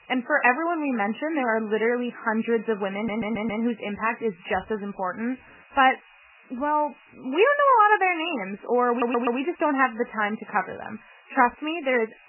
and for everyone we mention there are literally hundreds of women whose impact is just as important but well we don't know a lot of their names or we just don't have the time to cover them trust me there is